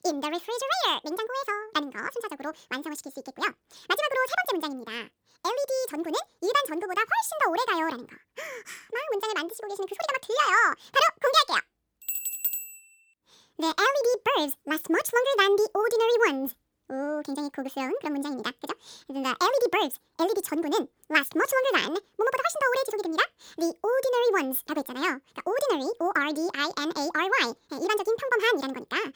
in the refrigerator, 냉장고에서 라는 거 순차적으로 완성을 시킬 수 있겠고요. 마지막으로 세 번째 문장입니다. LED 전구는 일반 전구보다 훨씬 더 오래 가요 라는 거. 막 문장을 만드시고 계시는 그 소리가 막 들려요. 바로 공개할게요. The LED burbs last much longer than the ordinary ones. 오, 굉장히 고급스러운 그런 문장입니다. 그죠? The LED burbs, LED 전구는 last much longer than, 모모보다 훨씬 더 오래 지속이 됩니다. The ordinary ones라고 했잖아요. 그러니까 Ordinary, O-R-D-I-N-A-R-Y 예, 일반적인 평범한이라는 거니까,